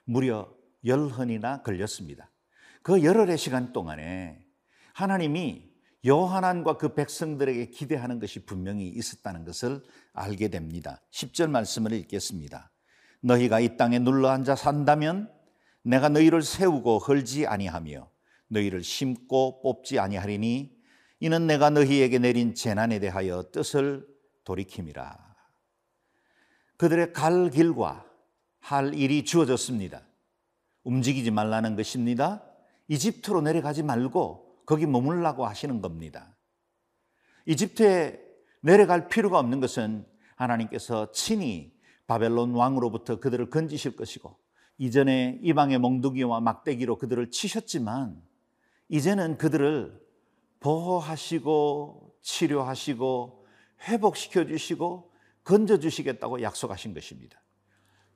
무려 열흔이나 걸렸습니다 그 열흘의 시간 동안에 하나님이 요한안과 그 백성들에게 기대하는 것이 분명히 있었다는 것을 알게 됩니다 10절 말씀을 읽겠습니다 너희가 이 땅에 눌러앉아 산다면 내가 너희를 세우고 헐지 아니하며 너희를 심고 뽑지 아니하리니 이는 내가 너희에게 내린 재난에 대하여 뜻을 돌이킴이라. 그들의 갈 길과 할 일이 주어졌습니다. 움직이지 말라는 것입니다. 이집트로 내려가지 말고 거기 머물라고 하시는 겁니다. 이집트에 내려갈 필요가 없는 것은 하나님께서 친히 바벨론 왕으로부터 그들을 건지실 것이고 이전에 이방의 몽둥이와 막대기로 그들을 치셨지만 이제는 그들을 보호하시고, 치료하시고, 회복시켜 주시고, 건져 주시겠다고 약속하신 것입니다.